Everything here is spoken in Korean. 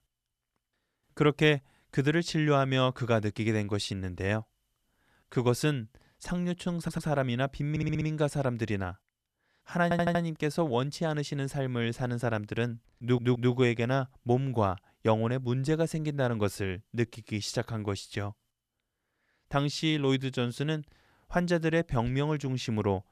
그렇게 그들을 진료하며 그가 느끼게 된 것이 있는데요. 그것은 상류층 사람이나 빈민가 사람들이나 하나님께서 원치 않으시는 삶을 사는 사람들은 누구에게나 몸과 영혼에 문제가 생긴다는 것을 느끼기 시작한 것이죠. 당시 로이드 존스는 환자들의 병명을 중심으로